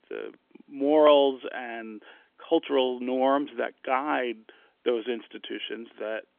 the morals and cultural norms that guide those institutions that